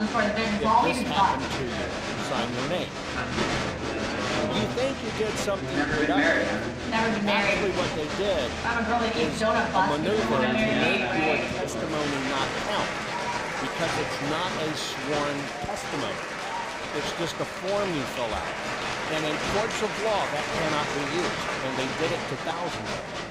if this happened to you, sign your name. You think you did something productive. Actually, what they did is a maneuver to make your testimony not count because it's not a sworn testimony, it's just a form you fill out. And in courts of law, that cannot be used. And they did it to thousands of you.